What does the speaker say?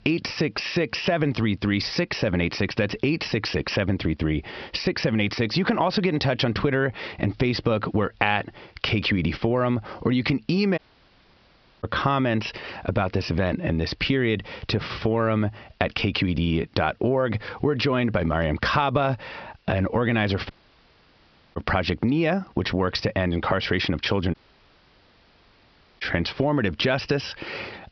866 733 6786. That's 866 733 6786. You can also get in touch on Twitter and Facebook. We're at KQED Forum, or you can email or comments about this event and this period to forum at kqed.org. We're joined by Mariam Kaba, an organizer, founder, director of Project NIA, which works to end incarceration of children transformative justice.